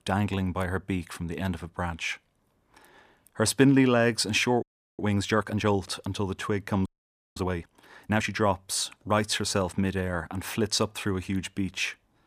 dangling by her beak from the end of a branch. Her spindly legs and short wings jerk and jolt until the twig comes away. Now she drops, rights herself mid-air and flits up through a huge beech.